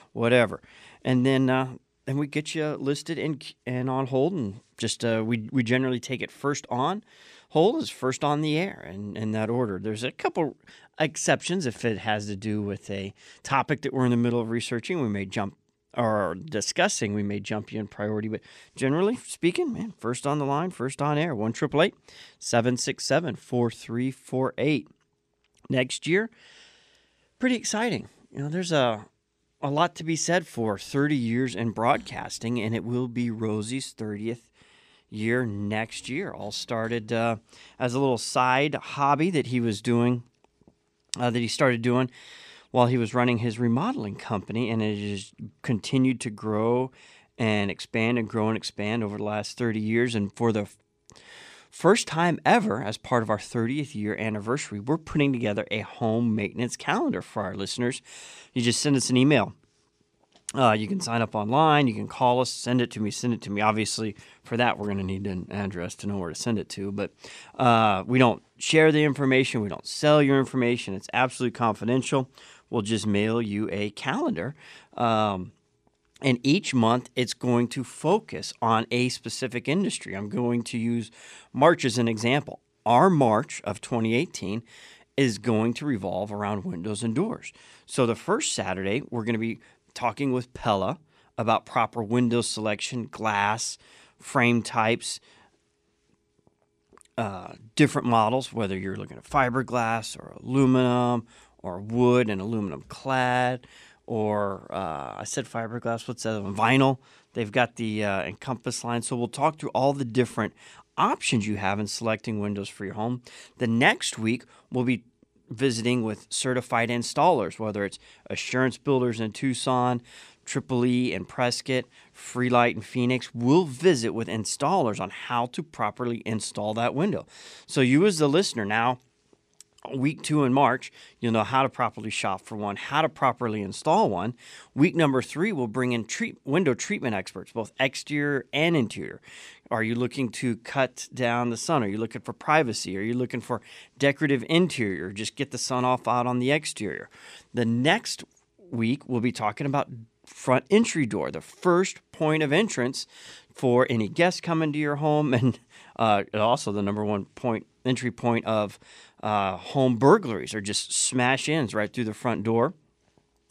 whatever and then, uh, then we get you listed in, and on hold and just uh, we, we generally take it first on poll is first on the air and in that order. There's a couple exceptions if it has to do with a topic that we're in the middle of researching, we may jump, or discussing, we may jump you in priority. But generally speaking, man, first on the line, first on air, one 767 4348 Next year, pretty exciting. You know, there's a a lot to be said for 30 years in broadcasting, and it will be Rosie's 30th Year next year, all started uh, as a little side hobby that he was doing, uh, that he started doing while he was running his remodeling company. And it has continued to grow and expand and grow and expand over the last 30 years. And for the f- first time ever, as part of our 30th year anniversary, we're putting together a home maintenance calendar for our listeners. You just send us an email. Uh, you can sign up online. You can call us, send it to me, send it to me. Obviously, for that, we're going to need an address to know where to send it to. But uh, we don't share the information. We don't sell your information. It's absolutely confidential. We'll just mail you a calendar. Um, and each month, it's going to focus on a specific industry. I'm going to use March as an example. Our March of 2018 is going to revolve around windows and doors. So the first Saturday, we're going to be Talking with Pella about proper window selection, glass, frame types, uh, different models, whether you're looking at fiberglass or aluminum or wood and aluminum clad or uh, I said fiberglass, what's that? Vinyl. They've got the encompass uh, line. So we'll talk through all the different options you have in selecting windows for your home. The next week, we'll be. Visiting with certified installers, whether it's Assurance Builders in Tucson, Triple E in Prescott, Freelight in Phoenix, will visit with installers on how to properly install that window. So, you as the listener now, Week two in March, you'll know how to properly shop for one, how to properly install one. Week number three will bring in treat, window treatment experts, both exterior and interior. Are you looking to cut down the sun? Are you looking for privacy? Are you looking for decorative interior? Just get the sun off out on the exterior. The next week, we'll be talking about front entry door, the first point of entrance for any guests coming to your home, and uh, also the number one point entry point of uh, home burglaries or just smash ins right through the front door